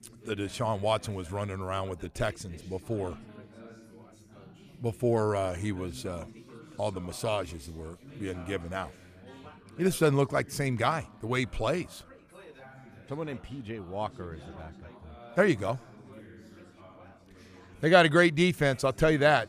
the Deshaun Watson was running around with the Texans before. Before uh, he was, uh, all the massages were being given out. He just doesn't look like the same guy the way he plays. Someone named PJ Walker is the backup there. There you go. They got a great defense. I'll tell you that.